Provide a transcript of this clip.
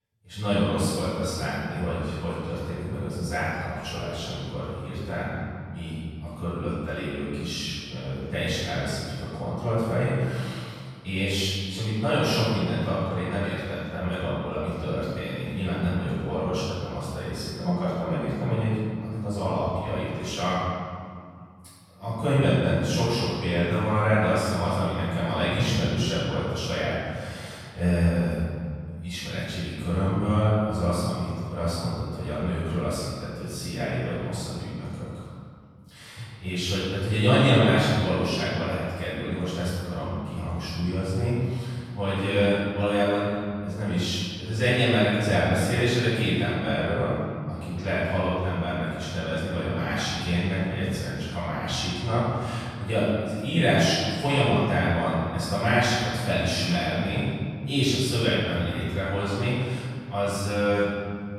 és nagyon rossz volt azt látni, hogy hogy történik meg az az átkapcsolás, amikor hirtelen mi a körülötte lévők kis ö, teljesen elveszítjük a kontrollt felé. És, és amit nagyon sok mindent akkor én nem értettem meg abból, ami történik. Nyilván nem vagyok orvos, tehát nem azt a részét nem akartam megérteni, hogy egy, annak az alapjait. És a, a könyvedben sok-sok példa van rá, de azt hiszem az, ami nekem a legismerősebb volt a saját ismerettségi körömből, az az, amikor azt mondtad, hogy a nőkről azt hitted, hogy CIA vagy Mossad ügynökök és hogy tehát hogy egy annyira másik valóságba lehet kerülni most ezt akarom kihangsúlyozni hogy valójában ez nem is tehát ez egy embernek az elbeszélése de két emberről akit lehet halott embernek is nevezni vagy a másikénnek vagy egyszerűen csak a másiknak hogy az írás folyamatában ezt a másikat felismerni és a szövegben létrehozni az